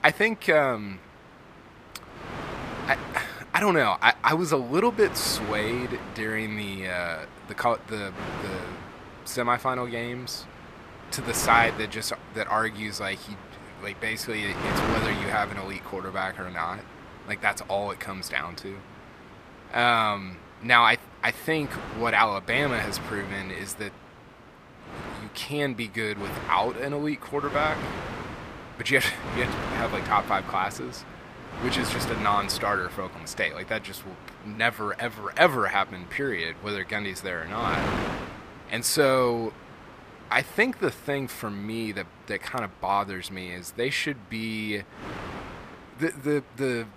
I, I think, um, I, I don't know. I, I was a little bit swayed during the, uh, the, the, the semifinal games to the side that just, that argues like he like basically it's whether you have an elite quarterback or not, like that's all it comes down to. Um, now, I, th- I think what Alabama has proven is that you can be good without an elite quarterback, but you have to, you have, to have like top five classes, which is just a non starter for Oklahoma State. Like that just will never, ever, ever happen, period, whether Gundy's there or not. And so I think the thing for me that, that kind of bothers me is they should be the, the, the,